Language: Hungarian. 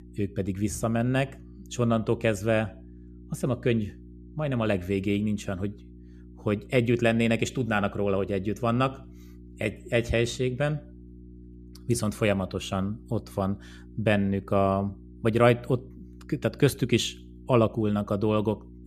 ők pedig visszamennek. És onnantól kezdve azt hiszem a könyv majdnem a legvégéig nincsen, hogy, hogy együtt lennének, és tudnának róla, hogy együtt vannak egy, egy helységben viszont folyamatosan ott van bennük a, vagy rajt, ott, tehát köztük is alakulnak a dolgok,